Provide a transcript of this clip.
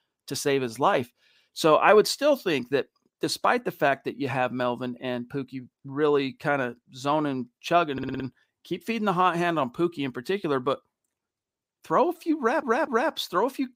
to save his life. So I would still think that despite the fact that you have Melvin and Pookie really kind of zoning, chugging, Keep feeding the hot hand on Pookie in particular, but throw a few reps, throw a few